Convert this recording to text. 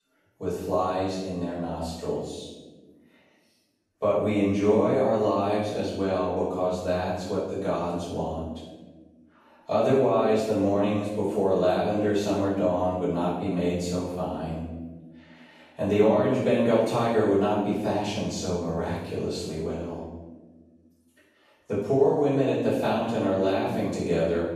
with flies in their nostrils. But we enjoy our lives as well because that's what the gods want. Otherwise, the mornings before lavender summer dawn would not be made so fine, and the orange Bengal tiger would not be fashioned so miraculously well. The poor women at the fountain are laughing together